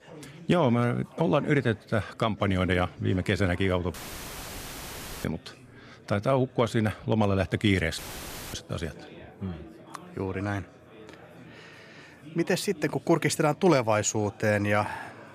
Joo, me ollaan yritetty tätä kampanjoida ja viime kesänäkin laitettiin, mutta taitaa hukkua siinä lomalle lähtökiireessä tämmöiset asiat. Mm, juuri näin. Miten sitten, kun kurkistetaan tulevaisuuteen ja